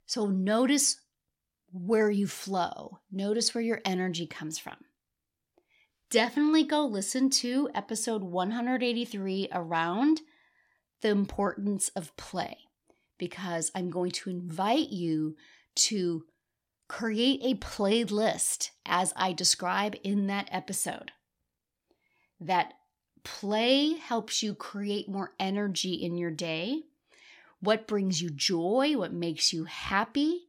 So notice where you flow, notice where your energy comes from. Definitely go listen to episode 183 around the importance of play, because I'm going to invite you. To create a playlist as I describe in that episode, that play helps you create more energy in your day. What brings you joy? What makes you happy?